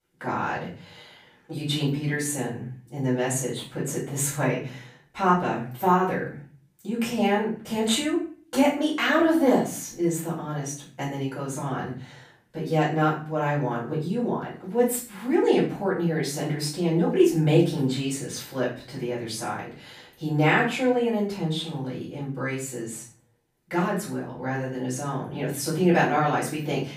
God. Eugene Peterson in the message puts it this way papa father you can can't you get me out of this is the honest and then he goes on but yet not what i want what you want what's really important here is to understand nobody's making jesus flip to the other side he naturally and intentionally embraces God's will rather than his own. You know, so thinking about in our lives, we think,